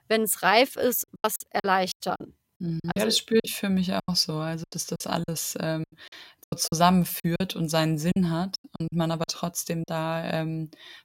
wenn es reif ist, was erleichtern. Also ja, das spüre ich für mich auch so. Also, dass das alles ähm, so zusammenführt und seinen Sinn hat und man aber trotzdem da ähm,